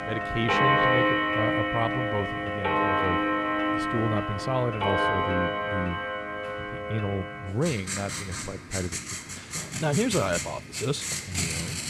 Medication can make it uh, a problem, both again in terms of the stool not being solid and also the the the anal ring not being as tight tight as it should be. Now here's a hypothesis. Yeah.